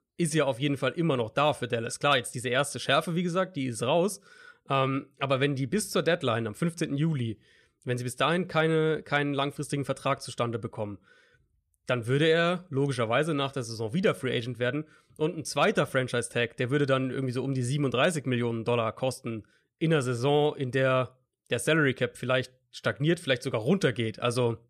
ist ja auf jeden Fall immer noch da für Dallas. Klar, jetzt diese erste Schärfe, wie gesagt, die ist raus. Um, aber wenn die bis zur Deadline am 15. Juli, wenn sie bis dahin keine, keinen langfristigen Vertrag zustande bekommen, dann würde er logischerweise nach der Saison wieder Free Agent werden. Und ein zweiter Franchise-Tag, der würde dann irgendwie so um die 37 Millionen Dollar kosten in der Saison, in der der Salary-Cap vielleicht stagniert, vielleicht sogar runtergeht. Also.